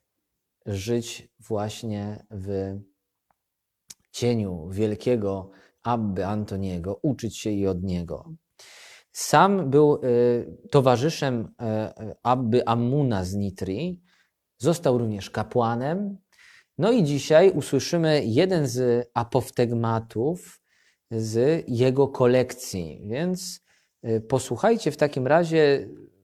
żyć właśnie w w cieniu wielkiego abba Antoniego, uczyć się i od niego. Sam był towarzyszem abby Amuna z Nitri, został również kapłanem. No i dzisiaj usłyszymy jeden z apoftegmatów z jego kolekcji. Więc posłuchajcie w takim razie